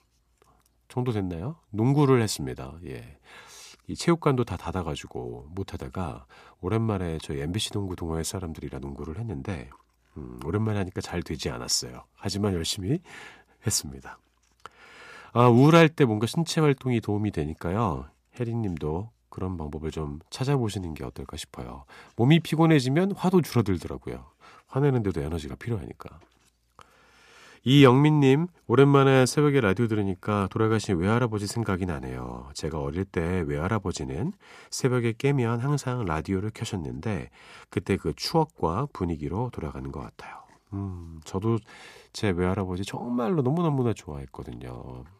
정도 됐나요? 농구를 했습니다. 예. 이 체육관도 다 닫아 가지고 못 하다가 오랜만에 저희 MBC 농구 동호회 사람들이랑 농구를 했는데 음, 오랜만에 하니까 잘 되지 않았어요. 하지만 열심히 했습니다. 아, 우울할 때 뭔가 신체 활동이 도움이 되니까요. 혜리님도 그런 방법을 좀 찾아보시는 게 어떨까 싶어요. 몸이 피곤해지면 화도 줄어들더라고요. 화내는데도 에너지가 필요하니까. 이 영민님 오랜만에 새벽에 라디오 들으니까 돌아가신 외할아버지 생각이 나네요. 제가 어릴 때 외할아버지는 새벽에 깨면 항상 라디오를 켜셨는데 그때 그 추억과 분위기로 돌아가는 것 같아요. 음, 저도 제 외할아버지 정말로 너무너무나 좋아했거든요.